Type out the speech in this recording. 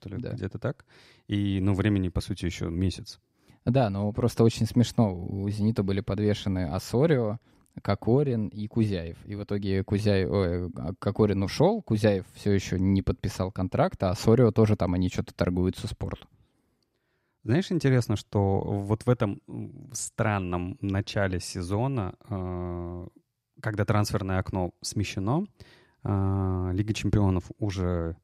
ли, да. где-то так. И, ну, времени, по сути, еще месяц. Да, ну просто очень смешно. У Зенита были подвешены Асорио. Кокорин и Кузяев. И в итоге Кузяев, Кокорин ушел, Кузяев все еще не подписал контракт, а Сорио тоже там, они что-то торгуются спортом. Знаешь, интересно, что вот в этом странном начале сезона, когда трансферное окно смещено, Лига Чемпионов уже